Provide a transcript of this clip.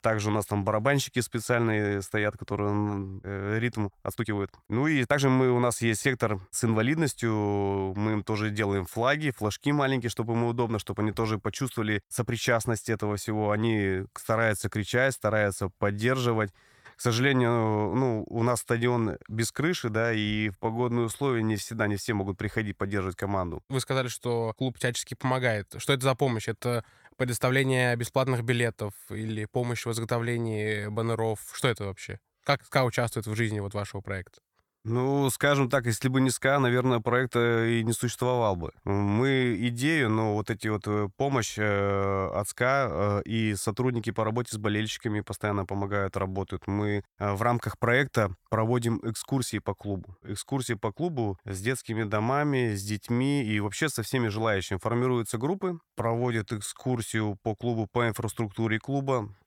Также у нас там барабанщики специальные стоят, которые ритм отстукивают. Ну и также мы, у нас есть сектор с инвалидностью, мы им тоже делаем флаги, флажки маленькие, чтобы им удобно, чтобы они тоже почувствовали сопричастность этого всего. Они стараются кричать, стараются поддерживать. К сожалению, ну, у нас стадион без крыши, да, и в погодные условия не всегда не все могут приходить поддерживать команду. Вы сказали, что клуб всячески помогает. Что это за помощь? Это предоставление бесплатных билетов или помощь в изготовлении баннеров? Что это вообще? как СКА участвует в жизни вот вашего проекта? Ну, скажем так, если бы не СКА, наверное, проекта и не существовал бы. Мы идею, но ну, вот эти вот помощь от СКА и сотрудники по работе с болельщиками постоянно помогают, работают. Мы в рамках проекта проводим экскурсии по клубу. Экскурсии по клубу с детскими домами, с детьми и вообще со всеми желающими. Формируются группы, проводят экскурсию по клубу, по инфраструктуре клуба,